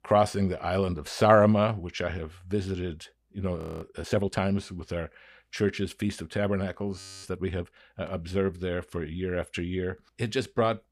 crossing the island of sarama which i have visited you know uh, several times with our church's feast of tabernacles that we have uh, observed there for year after year it just brought